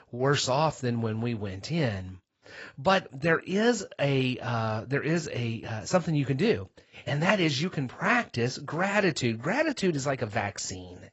worse off than when we went in. But there is a uh, there is a uh, something you can do. and that is you can practice gratitude. Gratitude is like a vaccine.